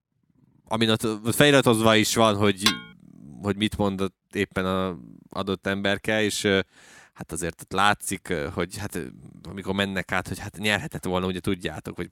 ami fejlatozva is van, hogy, hogy mit mondott éppen az adott emberke, és Hát azért ott látszik, hogy hát amikor mennek át, hogy hát nyerhetett volna, ugye tudjátok, vagy